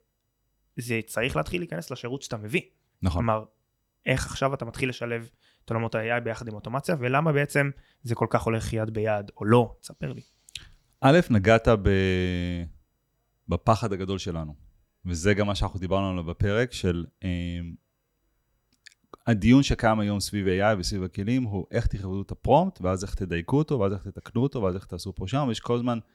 זה צריך להתחיל להיכנס לשירות שאתה מביא. נכון. כלומר, איך עכשיו אתה מתחיל לשלב את עולמות ה-AI ביחד עם אוטומציה, ולמה בעצם זה כל כך הולך יד ביד או לא? ספר לי. א', נגעת ב... בפחד הגדול שלנו, וזה גם מה שאנחנו דיברנו עליו בפרק, של אה... הדיון שקיים היום סביב AI וסביב הכלים, הוא איך תכבדו את הפרומט, ואז איך תדייקו אותו, ואז איך תתקנו אותו, ואז איך תעשו פרושם, ויש כל זמן